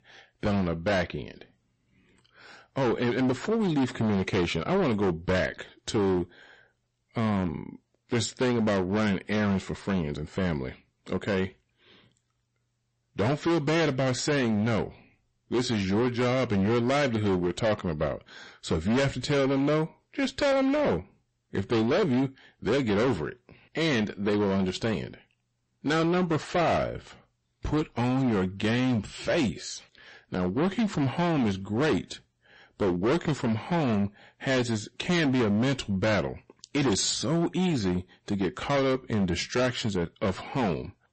than on the back end. Oh, and, and before we leave communication, I want to go back to um this thing about running errands for friends and family. Okay. Don't feel bad about saying no. This is your job and your livelihood we're talking about. So if you have to tell them no, just tell them no. If they love you, they'll get over it. and they will understand. Now number five, Put on your game face. Now working from home is great, but working from home has can be a mental battle. It is so easy to get caught up in distractions at, of home.